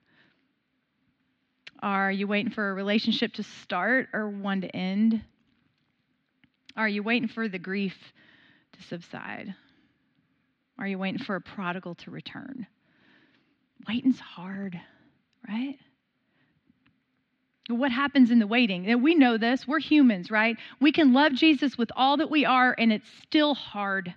Are you waiting for a relationship to start or one to end? Are you waiting for the grief to subside? Are you waiting for a prodigal to return? Waiting's hard, right? What happens in the waiting? And we know this. We're humans, right? We can love Jesus with all that we are, and it's still hard.